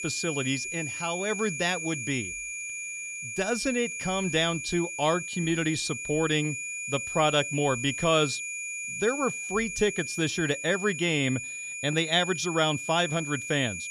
facilities, and however that would be, doesn't it come down to our community supporting the product more? Because there were free tickets this year to every game, and they averaged around 500 fans.